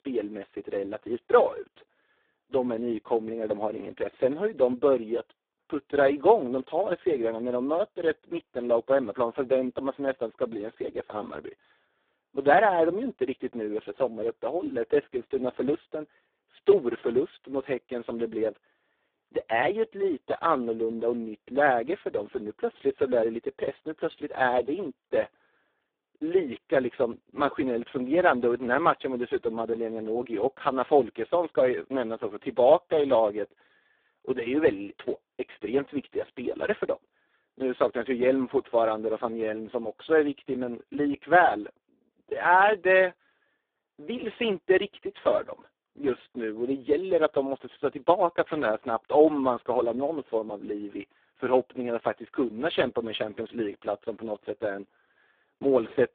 relativt bra ut. De är nykomlingar, de har ingen press, sen har ju de börjat puttra igång, de tar segrarna, när de möter ett mittenlag på hemmaplan förväntar man sig nästan ska bli en seger för Hammarby. Och där är de ju inte riktigt nu efter sommaruppehållet. Eskilstuna förlusten stor förlust mot Häcken som det blev. Det är ju ett lite annorlunda och nytt läge för dem, för nu plötsligt så blir det lite press. Nu plötsligt är det inte lika liksom maskinellt fungerande. Och den här matchen var dessutom Madelena Nogi och Hanna Folkesson ska ju nämnas också tillbaka i laget. Och det är ju väl två extremt viktiga spelare för dem. Nu saknas ju Hjelm fortfarande och Van Hjelm som också är viktig, men likväl. Det, det. vill sig inte riktigt för dem just nu och det gäller att de måste sitta tillbaka från det här snabbt om man ska hålla någon form av liv i förhoppningen att faktiskt kunna kämpa med Champions league som på något sätt är en